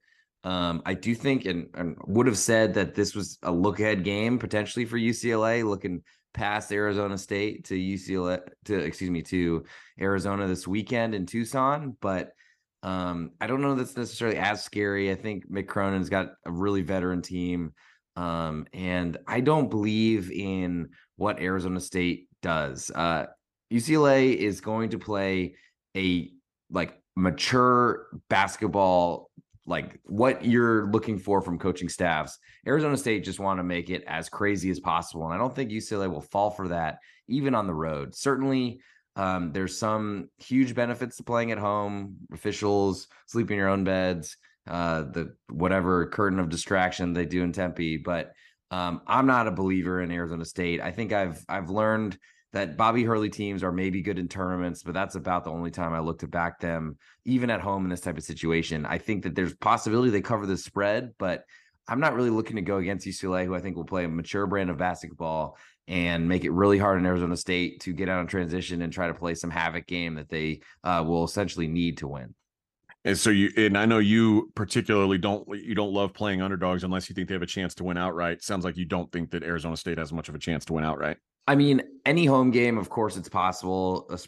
I do think and, and would have said that this was a look ahead game potentially for UCLA looking past arizona state to ucla to excuse me to arizona this weekend in tucson but um i don't know that's necessarily as scary i think mick has got a really veteran team um and i don't believe in what arizona state does uh ucla is going to play a like mature basketball like what you're looking for from coaching staffs, Arizona State just want to make it as crazy as possible, and I don't think UCLA will fall for that, even on the road. Certainly, um, there's some huge benefits to playing at home, officials, sleeping in your own beds, uh, the whatever curtain of distraction they do in Tempe. But um, I'm not a believer in Arizona State. I think I've I've learned that bobby hurley teams are maybe good in tournaments but that's about the only time i look to back them even at home in this type of situation i think that there's possibility they cover the spread but i'm not really looking to go against ucla who i think will play a mature brand of basketball and make it really hard in arizona state to get out on transition and try to play some havoc game that they uh, will essentially need to win and so you and i know you particularly don't you don't love playing underdogs unless you think they have a chance to win outright sounds like you don't think that arizona state has much of a chance to win outright I mean, any home game, of course, it's possible. A